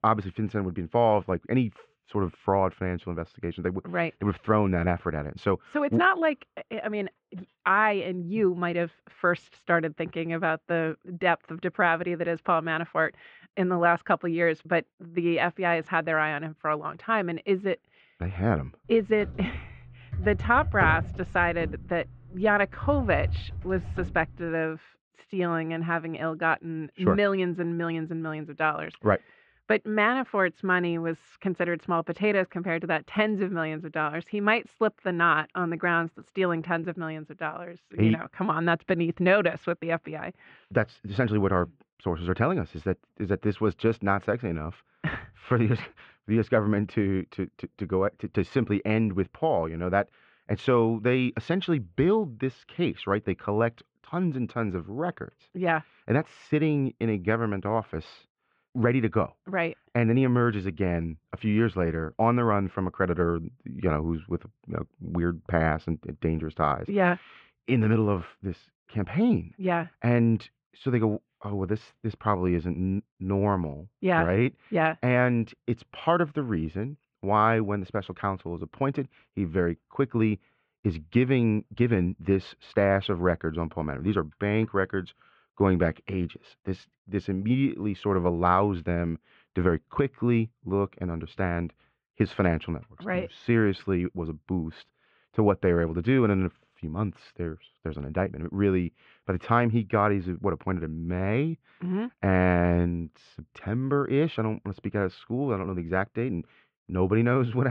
obviously Fincen would be involved. Like any f- sort of fraud, financial investigation, they, w- right. they would have thrown that effort at it. so, so it's w- not like I mean. I and you might have first started thinking about the depth of depravity that is Paul Manafort in the last couple of years, but the FBI has had their eye on him for a long time. And is it? They had him. Is it? the top brass decided that Yanukovych was suspected of stealing and having ill gotten sure. millions and millions and millions of dollars. Right. But Manafort's money was considered small potatoes compared to that tens of millions of dollars. He might slip the knot on the grounds that stealing tens of millions of dollars—you know, come on—that's beneath notice with the FBI. That's essentially what our sources are telling us: is that is that this was just not sexy enough for, the US, for the U.S. government to to to, to go at, to to simply end with Paul, you know that, and so they essentially build this case, right? They collect tons and tons of records, yeah, and that's sitting in a government office. Ready to go. Right. And then he emerges again a few years later on the run from a creditor, you know, who's with a you know, weird pass and, and dangerous ties. Yeah. In the middle of this campaign. Yeah. And so they go, oh, well, this, this probably isn't n- normal. Yeah. Right. Yeah. And it's part of the reason why when the special counsel is appointed, he very quickly is giving given this stash of records on Paul Madden. These are bank records. Going back ages, this this immediately sort of allows them to very quickly look and understand his financial networks. Right, it seriously, was a boost to what they were able to do. And in a few months, there's there's an indictment. It really by the time he got his what appointed in May mm-hmm. and September ish. I don't want to speak out of school. I don't know the exact date, and nobody knows what